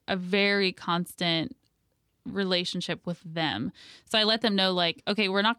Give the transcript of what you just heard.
a very constant relationship with them. So I let them know, like, okay, we're not